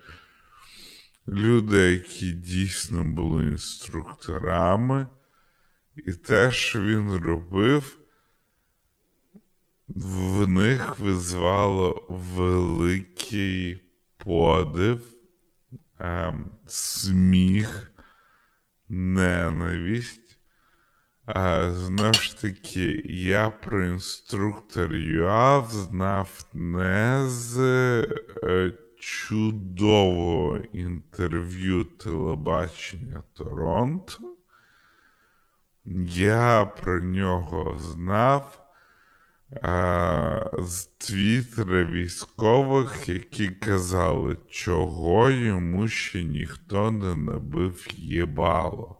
Люди, які дійсно були інструкторами, і те, що він робив, в них визвало великий подив, е, сміх, ненависть. Е, знову ж таки, я про інструктор ЮАВ знав не з чудового інтерв'ю телебачення Торонту. Я про нього знав а, з твітера військових, які казали, чого йому ще ніхто не набив їбало.